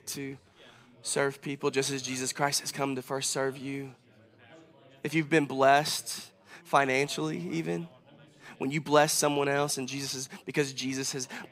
to serve people just as jesus christ has come to first serve you if you've been blessed financially even when you bless someone else and jesus is, because jesus has